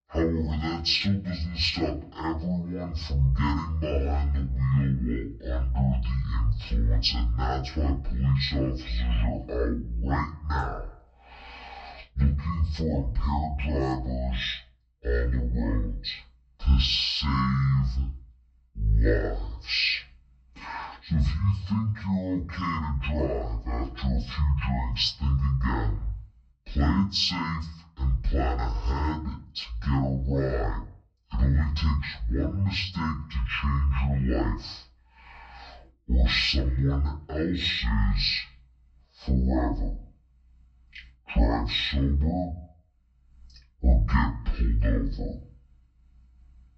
However, that still doesn't stop everyone from getting behind the wheel while under the influence. And that's why police officers are out right now looking for impaired drivers on the roads to save lives. So if you think you're okay to drive after a few drinks, think again. Play it safe and plan ahead to get a ride. It only takes one mistake to change your life or someone else's forever. Drive sober or get pulled over.